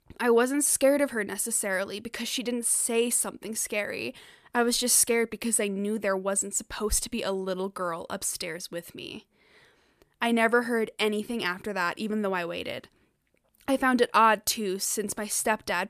I wasn't scared of her necessarily because she didn't say something scary. I was just scared because I knew there wasn't supposed to be a little girl upstairs with me. I never heard anything after that, even though I waited. I found it odd, too, since my stepdad